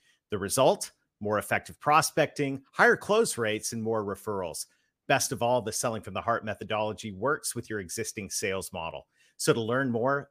the result more effective prospecting higher close rates and more referrals best of all the selling from the heart methodology works with your existing sales model so to learn more